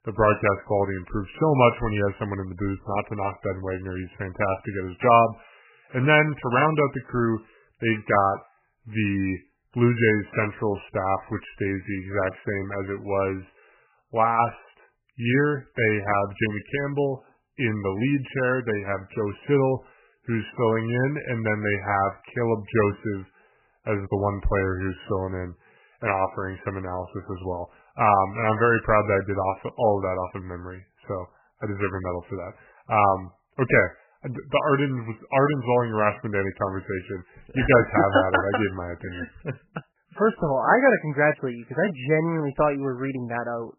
The broadcast quality improves so much when he has someone in the booth, not to knock Ben Wagner. He's fantastic at his job. And then to round out the crew, they've got the Blue Jays central staff, which stays the exact same as it was last year. They have Jamie Campbell in the lead chair. They have Joe Siddle, who's filling in. And then they have Caleb Joseph as the one player who's filling in. And offering some analysis as well, um, and I'm very proud that I did off of, all of that off of memory. So I deserve a medal for that. Um, okay, d- the Arden was Arden's Walling Madani conversation. You guys have had it. I gave my opinion. First of all, I got to congratulate you because I genuinely thought you were reading that out